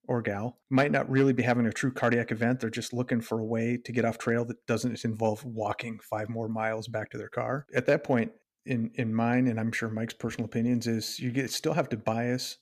or gal might not really be having a true cardiac event. They're just looking for a way to get off trail that doesn't involve walking five more miles back to their car. At that point, in, in mine, and I'm sure Mike's personal opinions, is you get, still have to bias